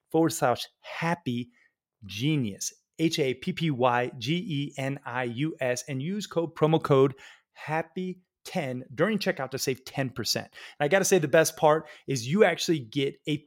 forward slash Happy Genius. H-a-p-p-y-g-e-n-i-u-s, and use code promo code Happy. 10 during checkout to save 10% and i gotta say the best part is you actually get a